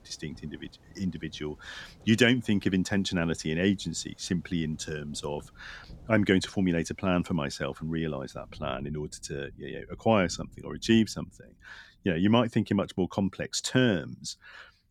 distinct individu- individual. You don't think of intentionality and agency simply in terms of I'm going to formulate a plan for myself and realise that plan in order to you know, acquire something or achieve something. You know, you might think in much more complex terms,